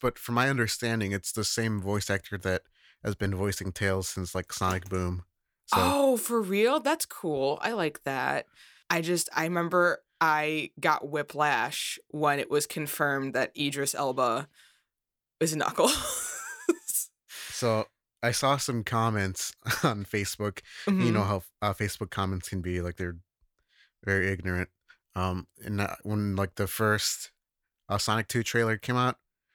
from my understanding, it's the same voice actor that has been voicing Tails since like Sonic Boom. So. Oh, for real? That's cool. I like that. I just, I remember I got Whiplash when it was confirmed that Idris Elba is Knuckles. So i saw some comments on facebook mm-hmm. you know how uh, facebook comments can be like they're very ignorant um and uh, when like the first uh, sonic 2 trailer came out